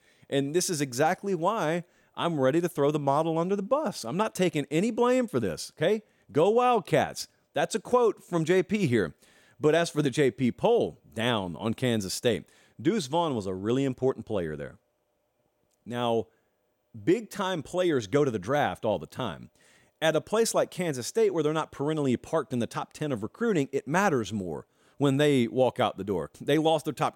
And this is exactly why I'm ready to throw the model under the bus. I'm not taking any blame for this. Okay? Go Wildcats. That's a quote from JP here. But as for the JP poll, down on Kansas State, Deuce Vaughn was a really important player there. Now, big time players go to the draft all the time. At a place like Kansas State, where they're not perennially parked in the top 10 of recruiting, it matters more when they walk out the door. They lost their top